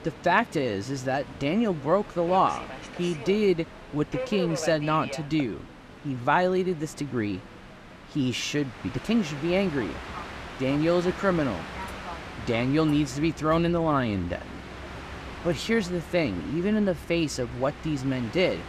the fact is is that daniel broke the law he did what the king said not to do. He violated this degree. He should be, the king should be angry. Daniel is a criminal. Daniel needs to be thrown in the lion den. But here's the thing even in the face of what these men did,